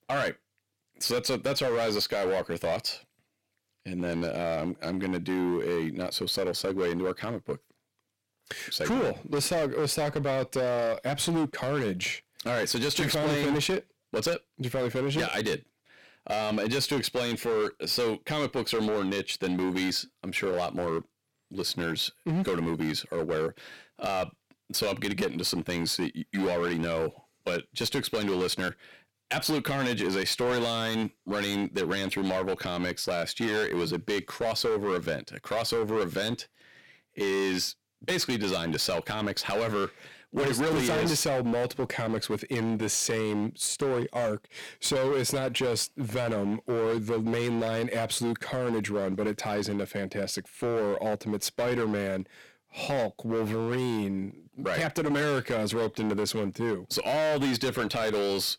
all right. So that's a, that's our Rise of Skywalker thoughts. And then uh, I'm, I'm going to do a not so subtle segue into our comic book. Segment. Cool. Let's talk. Let's talk about uh, absolute carnage. All right. So just did to you explain, finally finish it. What's it? Did you finally finish it? Yeah, I did. Um, and just to explain for so comic books are more niche than movies. I'm sure a lot more listeners mm-hmm. go to movies or where uh, so I'm gonna get into some things that y- you already know. But just to explain to a listener, Absolute Carnage is a storyline running that ran through Marvel Comics last year. It was a big crossover event. A crossover event is Basically designed to sell comics. However, what well, it's it really designed is designed to sell multiple comics within the same story arc. So it's not just Venom or the mainline Absolute Carnage run, but it ties into Fantastic Four, Ultimate Spider Man, Hulk, Wolverine, right. Captain America is roped into this one too. So all these different titles